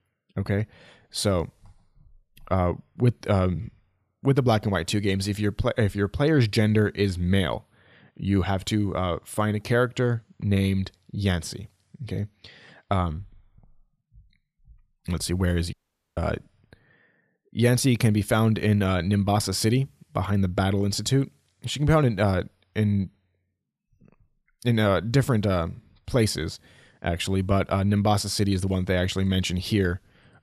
Okay. So uh, with um, with the black and white two games, if your pl- if your player's gender is male, you have to uh, find a character named Yancey. Okay. Um, let's see, where is Yancey? Uh Yancey can be found in uh Nimbasa City behind the Battle Institute. She can be found in uh, in in uh, different uh, places actually, but uh Nimbasa City is the one they actually mention here.